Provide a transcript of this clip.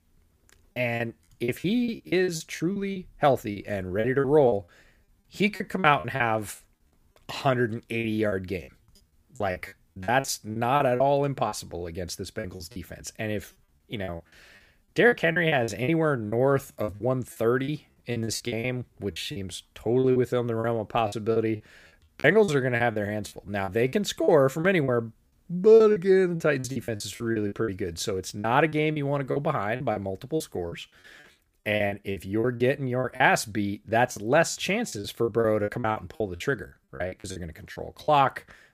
And if he is truly healthy and ready to roll, he could come out and have a 180 yard game. Like, that's not at all impossible against this Bengals defense. And if you know, Derrick Henry has anywhere north of 130 in this game, which seems totally within the realm of possibility. Bengals are going to have their hands full. Now, they can score from anywhere, but again, the Titans defense is really pretty good. So it's not a game you want to go behind by multiple scores. And if you're getting your ass beat, that's less chances for Burrow to come out and pull the trigger, right? Because they're going to control clock,